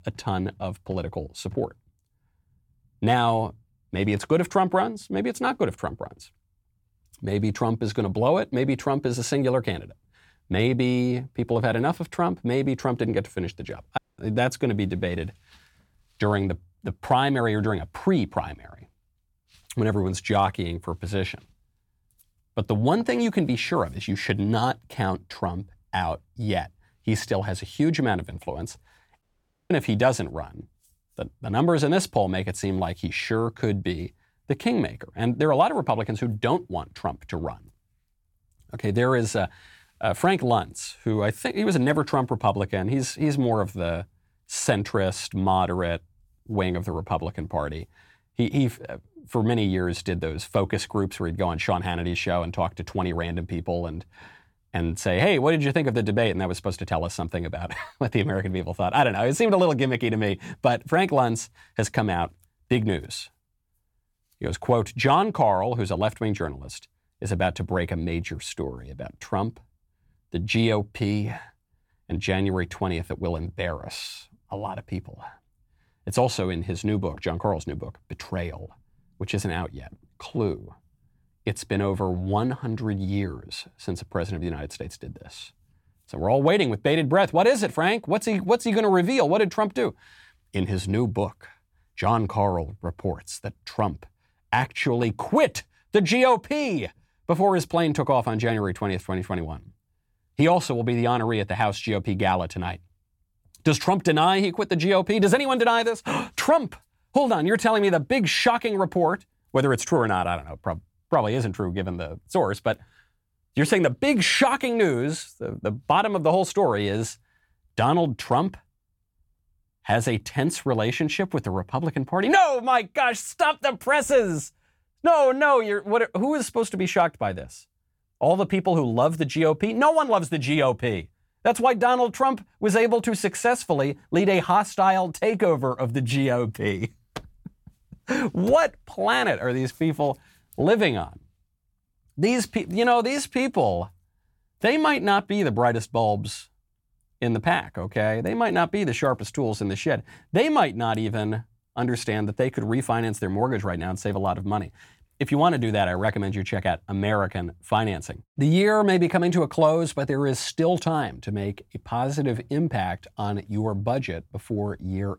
a ton of political support now maybe it's good if trump runs maybe it's not good if trump runs maybe trump is going to blow it maybe trump is a singular candidate maybe people have had enough of trump maybe trump didn't get to finish the job don't know that's going to be debated during the, the primary or during a pre-primary when everyone's jockeying for position but the one thing you can be sure of is you should not count Trump out yet. He still has a huge amount of influence. even if he doesn't run, the, the numbers in this poll make it seem like he sure could be the kingmaker. And there are a lot of Republicans who don't want Trump to run. Okay, There is uh, uh, Frank Luntz, who I think, he was a never Trump Republican. He's, he's more of the centrist, moderate wing of the Republican Party. He, he, for many years, did those focus groups where he'd go on Sean Hannity's show and talk to 20 random people and, and say, Hey, what did you think of the debate? And that was supposed to tell us something about what the American people thought. I don't know. It seemed a little gimmicky to me. But Frank Luntz has come out big news. He goes, Quote, John Carl, who's a left wing journalist, is about to break a major story about Trump, the GOP, and January 20th that will embarrass a lot of people. It's also in his new book, John Carl's new book, Betrayal, which isn't out yet. Clue. It's been over 100 years since the President of the United States did this. So we're all waiting with bated breath. What is it, Frank? What's he, what's he going to reveal? What did Trump do? In his new book, John Carl reports that Trump actually quit the GOP before his plane took off on January 20th, 2021. He also will be the honoree at the House GOP gala tonight. Does Trump deny he quit the GOP? Does anyone deny this? Trump. Hold on, you're telling me the big shocking report, whether it's true or not, I don't know, prob- probably isn't true given the source. but you're saying the big shocking news, the, the bottom of the whole story is Donald Trump has a tense relationship with the Republican Party. No, my gosh, stop the presses! No, no, you're what, who is supposed to be shocked by this? All the people who love the GOP, no one loves the GOP. That's why Donald Trump was able to successfully lead a hostile takeover of the GOP. what planet are these people living on? These people, you know, these people, they might not be the brightest bulbs in the pack, okay? They might not be the sharpest tools in the shed. They might not even understand that they could refinance their mortgage right now and save a lot of money. If you want to do that, I recommend you check out American Financing. The year may be coming to a close, but there is still time to make a positive impact on your budget before year